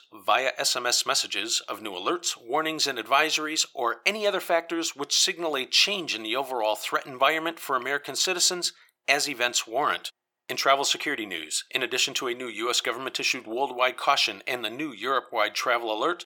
via SMS messages of new alerts, warnings, and advisories, or any other factors which signal a change in the overall threat environment for American citizens as events warrant. In travel security news, in addition to a new US government-issued worldwide caution and the new Europe-wide travel alert,